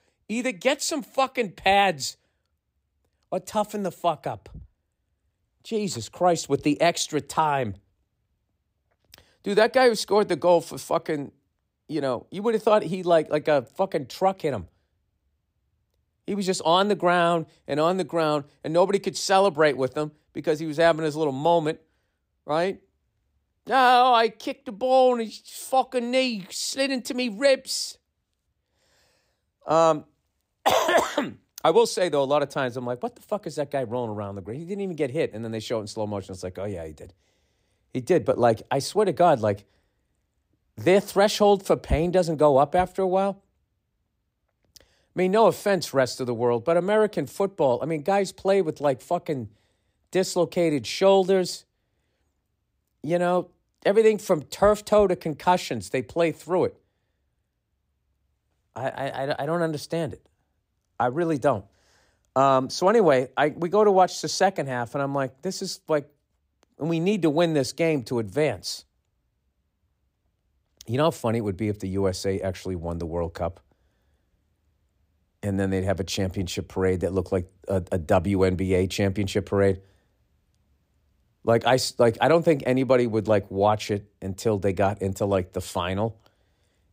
either get some fucking pads or toughen the fuck up jesus christ with the extra time dude that guy who scored the goal for fucking you know you would have thought he like like a fucking truck hit him he was just on the ground and on the ground, and nobody could celebrate with him because he was having his little moment, right? Oh, I kicked the ball, and his fucking knee slid into me ribs. Um, I will say though, a lot of times I'm like, "What the fuck is that guy rolling around the ground? He didn't even get hit." And then they show it in slow motion. It's like, "Oh yeah, he did, he did." But like, I swear to God, like, their threshold for pain doesn't go up after a while. I mean, no offense, rest of the world, but American football, I mean, guys play with like fucking dislocated shoulders. You know, everything from turf toe to concussions, they play through it. I, I, I don't understand it. I really don't. Um, so, anyway, I, we go to watch the second half, and I'm like, this is like, and we need to win this game to advance. You know how funny it would be if the USA actually won the World Cup? and then they'd have a championship parade that looked like a, a WNBA championship parade like i like i don't think anybody would like watch it until they got into like the final